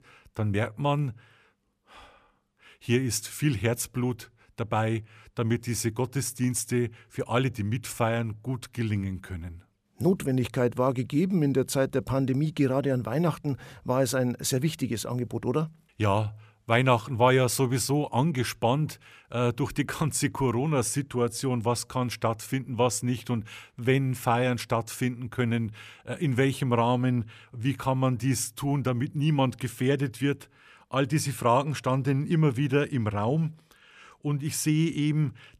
dann merkt man, hier ist viel Herzblut dabei, damit diese Gottesdienste für alle, die mitfeiern, gut gelingen können. Notwendigkeit war gegeben in der Zeit der Pandemie, gerade an Weihnachten war es ein sehr wichtiges Angebot, oder? Ja, Weihnachten war ja sowieso angespannt äh, durch die ganze Corona-Situation, was kann stattfinden, was nicht und wenn Feiern stattfinden können, äh, in welchem Rahmen, wie kann man dies tun, damit niemand gefährdet wird. All diese Fragen standen immer wieder im Raum und ich sehe eben,